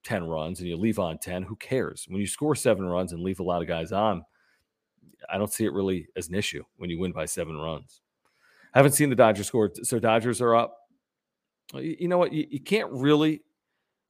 10 runs and you leave on 10, who cares? When you score seven runs and leave a lot of guys on, I don't see it really as an issue when you win by seven runs. I haven't seen the Dodgers score. So Dodgers are up. You know what? You, you can't really.